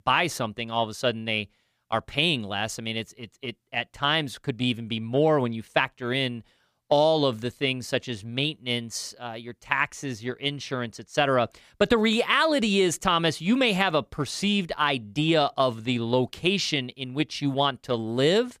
buy something all of a sudden they are paying less i mean it's it, it at times could be even be more when you factor in all of the things such as maintenance uh, your taxes your insurance etc. but the reality is thomas you may have a perceived idea of the location in which you want to live